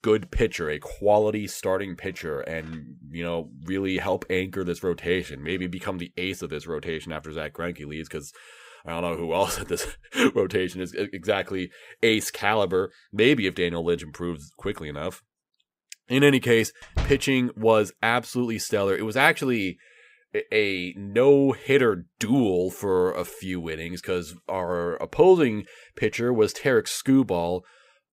good pitcher, a quality starting pitcher, and you know, really help anchor this rotation, maybe become the ace of this rotation after Zach Greinke leaves because I don't know who else at this rotation is exactly ace caliber. Maybe if Daniel Lynch improves quickly enough in any case pitching was absolutely stellar it was actually a no-hitter duel for a few innings because our opposing pitcher was tarek skuball